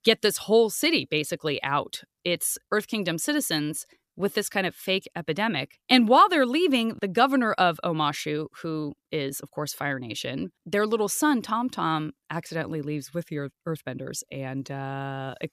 get this whole city basically out. Its Earth Kingdom citizens with this kind of fake epidemic and while they're leaving the governor of Omashu who is of course Fire Nation their little son Tomtom accidentally leaves with your Earthbenders and uh,